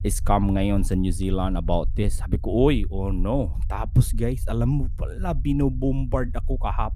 is come ngayon sa New Zealand about this. Sabi ko, oy, oh no. Tapos guys, alam mo pala, binobombard ako